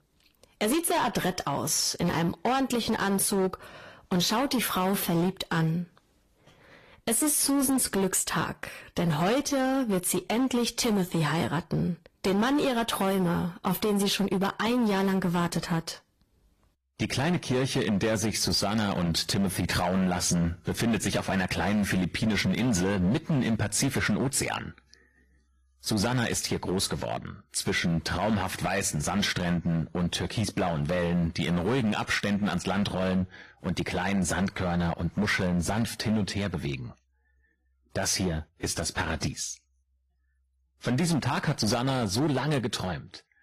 Er sieht sehr adrett aus, in einem ordentlichen Anzug, und schaut die Frau verliebt an. Es ist Susans Glückstag, denn heute wird sie endlich Timothy heiraten, den Mann ihrer Träume, auf den sie schon über ein Jahr lang gewartet hat. Die kleine Kirche, in der sich Susanna und Timothy trauen lassen, befindet sich auf einer kleinen philippinischen Insel mitten im Pazifischen Ozean. Susanna ist hier groß geworden zwischen traumhaft weißen Sandstränden und türkisblauen Wellen, die in ruhigen Abständen ans Land rollen und die kleinen Sandkörner und Muscheln sanft hin und her bewegen. Das hier ist das Paradies. Von diesem Tag hat Susanna so lange geträumt.